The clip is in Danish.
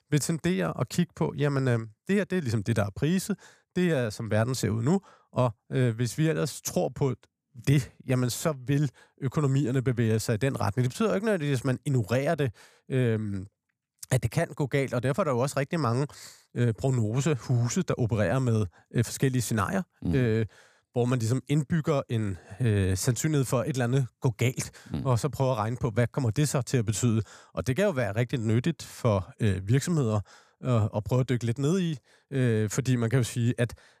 vil tendere at kigge på, jamen, øh, det her, det er ligesom det, der er priset, det er, som verden ser ud nu, og øh, hvis vi ellers tror på et, det jamen så vil økonomierne bevæge sig i den retning. Det betyder jo ikke noget, at man ignorerer det, øh, at det kan gå galt, og derfor er der jo også rigtig mange øh, prognosehuse, der opererer med øh, forskellige scenarier, øh, mm. hvor man ligesom indbygger en øh, sandsynlighed for, at et eller andet går galt, mm. og så prøver at regne på, hvad kommer det så til at betyde. Og det kan jo være rigtig nyttigt for øh, virksomheder, og, og prøve at dykke lidt ned i, øh, fordi man kan jo sige, at,